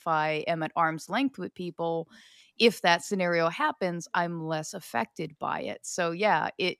I am at arm's length with people. If that scenario happens, I'm less affected by it. So yeah, it